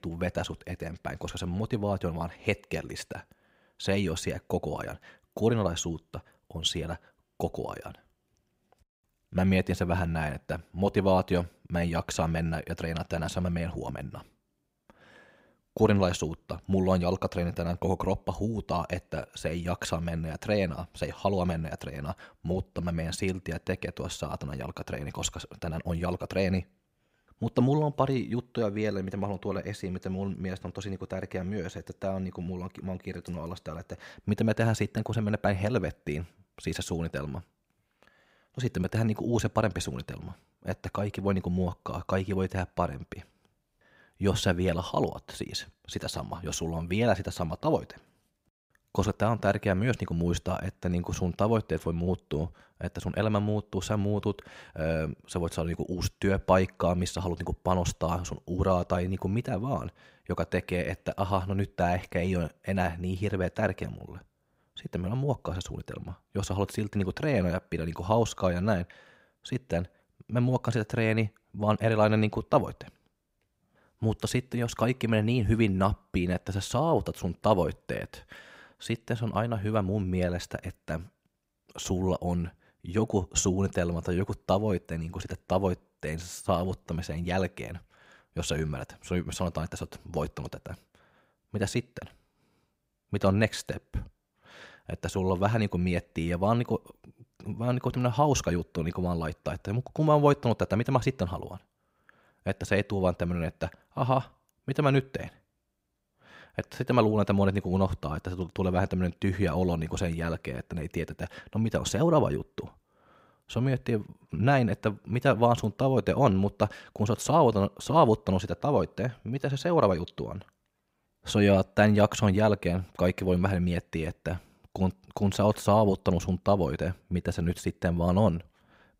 tule vetää eteenpäin, koska se motivaatio on vaan hetkellistä. Se ei ole siellä koko ajan. Korinalaisuutta on siellä koko ajan. Mä mietin se vähän näin, että motivaatio, mä en jaksaa mennä ja treenata tänään, mä meidän huomenna kurinlaisuutta, mulla on jalkatreeni tänään, koko kroppa huutaa, että se ei jaksa mennä ja treenaa, se ei halua mennä ja treenaa, mutta mä menen silti ja tekee tuossa saatana jalkatreeni, koska tänään on jalkatreeni. Mutta mulla on pari juttuja vielä, mitä mä haluan tuoda esiin, mitä mun mielestä on tosi niinku tärkeää myös, että tämä on niinku, mulla on, mä alas täällä, että mitä me tehdään sitten, kun se menee päin helvettiin, siis se suunnitelma. No sitten me tehdään niinku uusi ja parempi suunnitelma, että kaikki voi niinku muokkaa, kaikki voi tehdä parempi jos sä vielä haluat siis sitä samaa, jos sulla on vielä sitä sama tavoite. Koska tämä on tärkeää myös niinku muistaa, että niinku sun tavoitteet voi muuttua, että sun elämä muuttuu, sä muutut, öö, sä voit saada niinku uusi työpaikkaa, missä haluat niinku panostaa sun uraa tai niinku mitä vaan, joka tekee, että aha, no nyt tämä ehkä ei ole enää niin hirveä tärkeä mulle. Sitten meillä on muokkaa se suunnitelma. Jos sä haluat silti niinku ja pidä niinku hauskaa ja näin, sitten me muokkaan sitä treeni, vaan erilainen niinku tavoite. Mutta sitten jos kaikki menee niin hyvin nappiin, että sä saavutat sun tavoitteet, sitten se on aina hyvä mun mielestä, että sulla on joku suunnitelma tai joku tavoite niin kuin sitä tavoitteen sitä saavuttamiseen jälkeen, jos sä ymmärrät. sanotaan, että sä oot voittanut tätä. Mitä sitten? Mitä on next step? Että sulla on vähän niinku miettiä ja vaan niinku niin hauska juttu niinku vaan laittaa, että kun mä oon voittanut tätä, mitä mä sitten haluan? että se ei tule vaan tämmöinen, että aha, mitä mä nyt teen? Että sitten mä luulen, että monet niinku unohtaa, että se tulee vähän tämmöinen tyhjä olo niinku sen jälkeen, että ne ei tietä että, no mitä on seuraava juttu? Se on miettiä näin, että mitä vaan sun tavoite on, mutta kun sä oot saavutan, saavuttanut, sitä tavoitteen, mitä se seuraava juttu on? So, ja tämän jakson jälkeen kaikki voi vähän miettiä, että kun, kun sä oot saavuttanut sun tavoite, mitä se nyt sitten vaan on,